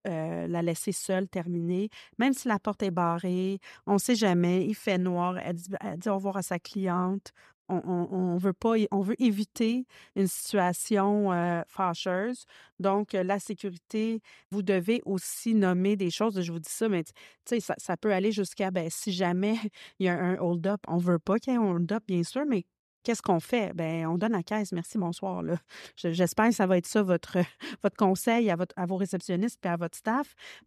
la laisser seule terminer, même si la porte est barrée. On ne sait jamais. Il fait noir. Elle dit, elle dit au revoir à sa cliente. On, on, on, veut pas, on veut éviter une situation euh, fâcheuse. Donc, la sécurité, vous devez aussi nommer des choses. Je vous dis ça, mais ça, ça peut aller jusqu'à, bien, si jamais il y a un hold-up, on ne veut pas qu'il y ait un hold-up, bien sûr, mais... Qu'est-ce qu'on fait? Bien, on donne à caisse, merci, bonsoir. Là. J'espère que ça va être ça, votre, votre conseil à, votre, à vos réceptionnistes et à votre staff.